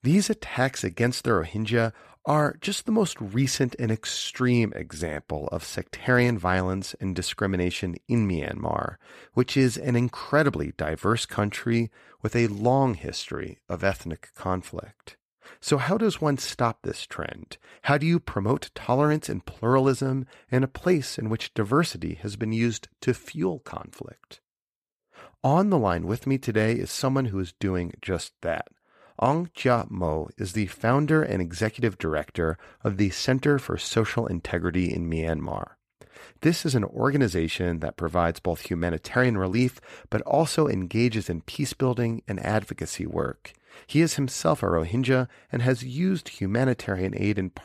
These attacks against the Rohingya are just the most recent and extreme example of sectarian violence and discrimination in Myanmar, which is an incredibly diverse country with a long history of ethnic conflict. So how does one stop this trend? How do you promote tolerance and pluralism in a place in which diversity has been used to fuel conflict? On the line with me today is someone who is doing just that. Aung Jia Mo is the founder and executive director of the Center for Social Integrity in Myanmar. This is an organization that provides both humanitarian relief but also engages in peace building and advocacy work. He is himself a Rohingya and has used humanitarian aid in